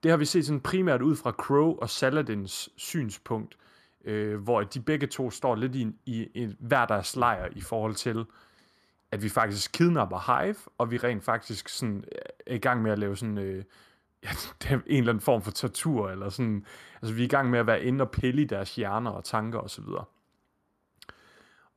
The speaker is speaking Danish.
Det har vi set sådan primært ud fra Crow og Saladin's synspunkt, øh, hvor de begge to står lidt i en hverdagslejr i forhold til, at vi faktisk kidnapper Hive, og vi rent faktisk sådan er i gang med at lave sådan øh, ja, en eller anden form for tortur, eller sådan, altså vi er i gang med at være inde og pille i deres hjerner og tanker osv. Og,